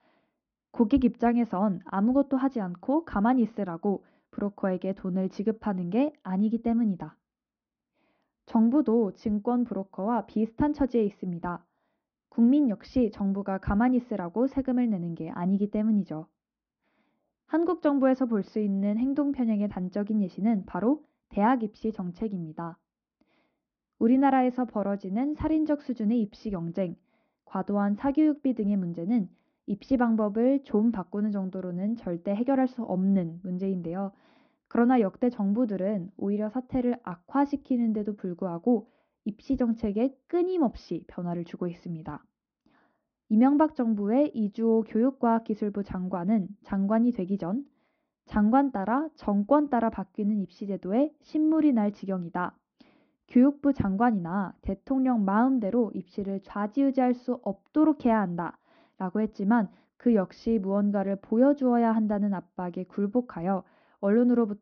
고객 입장에선 아무것도 하지 않고 가만히 있으라고 브로커에게 돈을 지급하는 게 아니기 때문이다. 정부도 증권 브로커와 비슷한 처지에 있습니다. 국민 역시 정부가 가만히 있으라고 세금을 내는 게 아니기 때문이죠. 한국 정부에서 볼수 있는 행동편향의 단적인 예시는 바로 대학 입시 정책입니다. 우리나라에서 벌어지는 살인적 수준의 입시 경쟁, 과도한 사교육비 등의 문제는 입시 방법을 좀 바꾸는 정도로는 절대 해결할 수 없는 문제인데요. 그러나 역대 정부들은 오히려 사태를 악화시키는데도 불구하고 입시정책에 끊임없이 변화를 주고 있습니다. 이명박 정부의 이주호 교육과학기술부 장관은 장관이 되기 전, 장관 따라 정권 따라 바뀌는 입시제도에 신물이 날 지경이다. 교육부 장관이나 대통령 마음대로 입시를 좌지우지할 수 없도록 해야 한다. 라고 했지만, 그 역시 무언가를 보여주어야 한다는 압박에 굴복하여